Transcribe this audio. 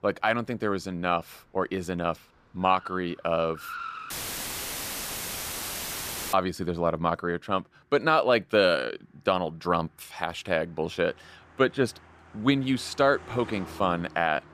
Like, I don't think there was enough or is enough mockery of obviously there's a lot of mockery of Trump, but not like the Donald Trump hashtag bullshit. But just when you start poking fun at